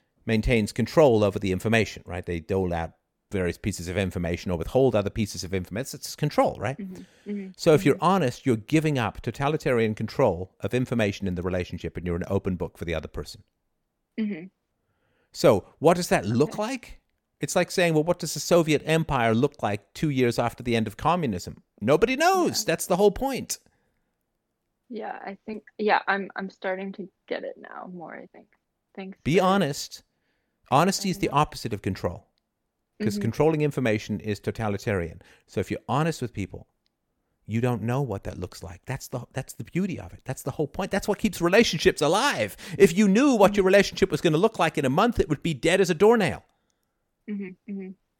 maintains control over the information, right? They dole out various pieces of information or withhold other pieces of information. It's control, right? Mm-hmm. Mm-hmm. So mm-hmm. if you're honest, you're giving up totalitarian control of information in the relationship and you're an open book for the other person. Mm-hmm. So what does that look like? It's like saying, well, what does the Soviet empire look like two years after the end of communism? Nobody knows. Yeah. That's the whole point. Yeah, I think. Yeah, I'm. I'm starting to get it now. More, I think. Thanks. Be honest. Me. Honesty is the opposite of control, because mm-hmm. controlling information is totalitarian. So if you're honest with people, you don't know what that looks like. That's the. That's the beauty of it. That's the whole point. That's what keeps relationships alive. If you knew what your relationship was going to look like in a month, it would be dead as a doornail. Mm-hmm. Mm-hmm.